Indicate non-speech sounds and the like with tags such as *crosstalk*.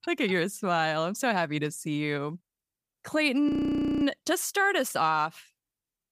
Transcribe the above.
*laughs* look at your smile. I'm so happy to see you. Clayton, to start us off,